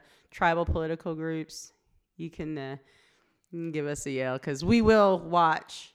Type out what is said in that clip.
tribal political groups, you can, uh, you can give us a yell because we will watch,